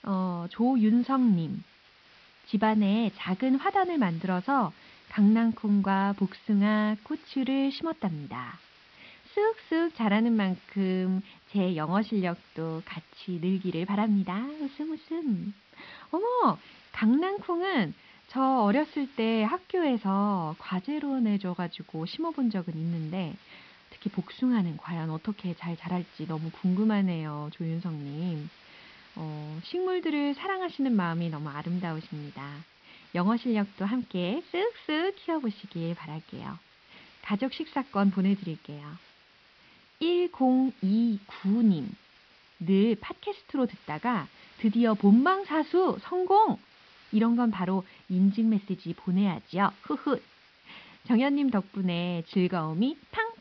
어, 조윤성님. 집안에 작은 화단을 만들어서 강낭콩과 복숭아 고추를 심었답니다. 쑥쑥 자라는 만큼 제 영어 실력도 같이 늘기를 바랍니다. 웃음 웃음. 어머, 강낭콩은 저 어렸을 때 학교에서 과제로 내줘 가지고 심어 본 적은 있는데 특히 복숭아는 과연 어떻게 잘 자랄지 너무 궁금하네요. 조윤성 님. 어, 식물들을 사랑하시는 마음이 너무 아름다우십니다. 영어 실력도 함께 쓱쓱 키워보시길 바랄게요. 가족 식사권 보내드릴게요. 1029님. 늘 팟캐스트로 듣다가 드디어 본방사수 성공! 이런 건 바로 인증 메시지 보내야지요. 후후! 정연님 덕분에 즐거움이